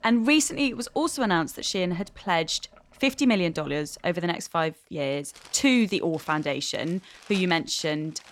And recently, it was also announced that Shein had pledged. $50 million over the next five years to the Orr Foundation, who you mentioned